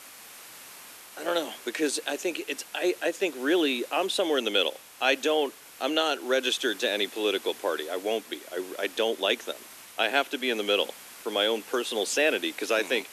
I don't know because I think it's, I, I think really I'm somewhere in the middle. I don't, I'm not registered to any political party. I won't be. I, I don't like them. I have to be in the middle for my own personal sanity because I mm-hmm. think